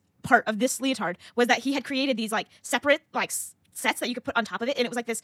part of this leotard was that he had created these like separate like s- sets that you could put on top of it and it was like this